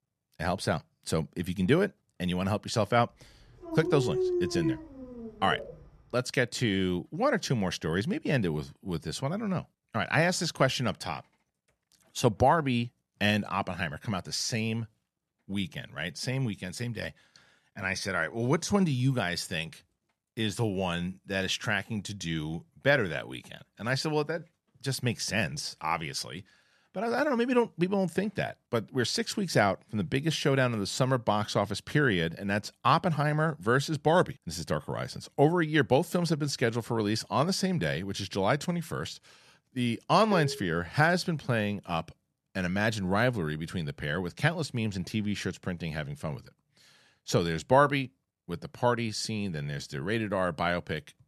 It helps out. So if you can do it and you want to help yourself out, click those links. It's in there. All right. Let's get to one or two more stories. Maybe end it with, with this one. I don't know. All right. I asked this question up top. So Barbie and Oppenheimer come out the same weekend, right? Same weekend, same day and i said all right well which one do you guys think is the one that is tracking to do better that weekend and i said well that just makes sense obviously but I, I don't know maybe don't people don't think that but we're 6 weeks out from the biggest showdown of the summer box office period and that's oppenheimer versus barbie this is dark horizons over a year both films have been scheduled for release on the same day which is july 21st the online sphere has been playing up an imagined rivalry between the pair with countless memes and tv shirts printing having fun with it so there's Barbie with the party scene. Then there's the rated R biopic